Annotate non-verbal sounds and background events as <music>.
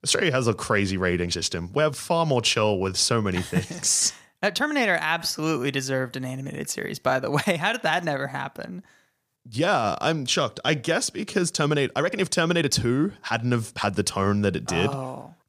Australia has a crazy rating system. We're far more chill with so many things. <laughs> now, Terminator absolutely deserved an animated series, by the way. How did that never happen? yeah i'm shocked i guess because terminate i reckon if terminator 2 hadn't have had the tone that it did oh.